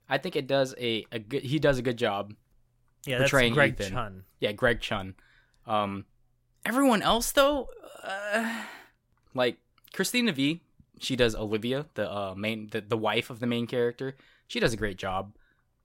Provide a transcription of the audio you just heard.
Mm. I think it does a, a good, he does a good job yeah, portraying that's Greg Ethan. Chun. Yeah, Greg Chun. Um, everyone else though, uh, like Christina V. She does Olivia, the uh, main, the, the wife of the main character. She does a great job.